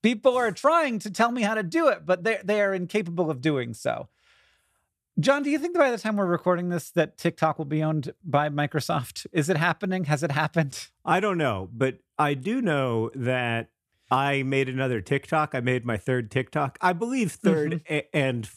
People are trying to tell me how to do it, but they they are incapable of doing so. John, do you think that by the time we're recording this that TikTok will be owned by Microsoft? Is it happening? Has it happened? I don't know, but I do know that I made another TikTok. I made my third TikTok, I believe, third mm-hmm. a- and